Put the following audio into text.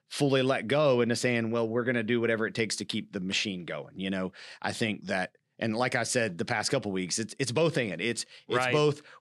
fully let go into saying, well, we're going to do whatever it takes to keep the machine going. You know, I think that, and like I said the past couple of weeks, it's it's both in it. It's, it's right. both,